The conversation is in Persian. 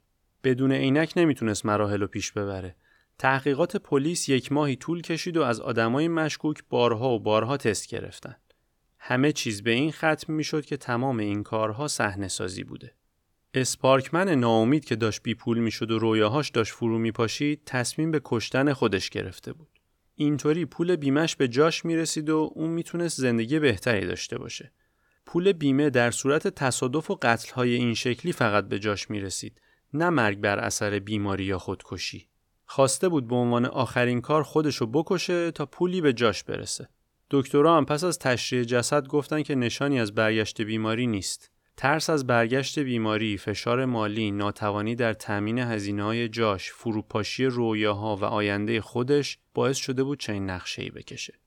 بدون عینک نمیتونست مراحل رو پیش ببره تحقیقات پلیس یک ماهی طول کشید و از آدمای مشکوک بارها و بارها تست گرفتن همه چیز به این ختم میشد که تمام این کارها صحنه سازی بوده اسپارکمن ناامید که داشت بی پول می میشد و رویاهاش داشت فرو می پاشید تصمیم به کشتن خودش گرفته بود اینطوری پول بیمش به جاش میرسید و اون میتونست زندگی بهتری داشته باشه پول بیمه در صورت تصادف و قتل این شکلی فقط به جاش می رسید. نه مرگ بر اثر بیماری یا خودکشی. خواسته بود به عنوان آخرین کار خودشو بکشه تا پولی به جاش برسه. دکتران پس از تشریح جسد گفتن که نشانی از برگشت بیماری نیست. ترس از برگشت بیماری، فشار مالی، ناتوانی در تامین هزینه های جاش، فروپاشی رویاها و آینده خودش باعث شده بود چنین نقشه‌ای بکشه.